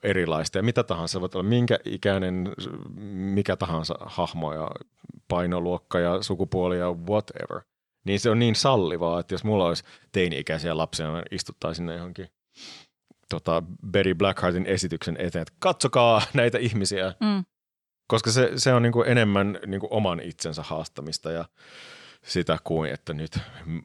erilaista ja mitä tahansa, voi olla minkä ikäinen, mikä tahansa hahmo ja painoluokka ja sukupuoli ja whatever. Niin se on niin sallivaa, että jos mulla olisi teini-ikäisiä lapsia, mä niin istuttaisin ne johonkin tota Barry Blackheartin esityksen eteen, että katsokaa näitä ihmisiä, mm. koska se, se on niin kuin enemmän niin kuin oman itsensä haastamista ja sitä kuin, että nyt